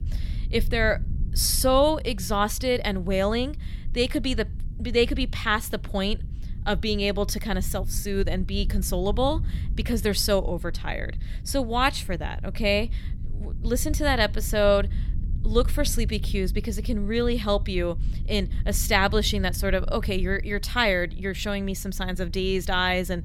If they're so exhausted and wailing, they could be the they could be past the point of being able to kind of self-soothe and be consolable because they're so overtired so watch for that okay w- listen to that episode look for sleepy cues because it can really help you in establishing that sort of okay you're, you're tired you're showing me some signs of dazed eyes and